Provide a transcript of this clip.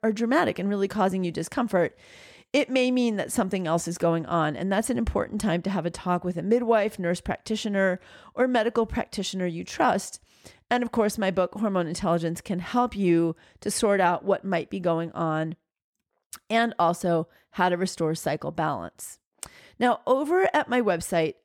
are dramatic and really causing you discomfort, it may mean that something else is going on. And that's an important time to have a talk with a midwife, nurse practitioner, or medical practitioner you trust. And of course, my book, Hormone Intelligence, can help you to sort out what might be going on and also how to restore cycle balance. Now, over at my website